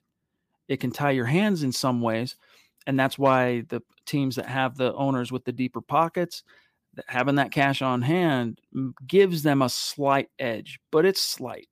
it can tie your hands in some ways. And that's why the teams that have the owners with the deeper pockets, having that cash on hand gives them a slight edge, but it's slight.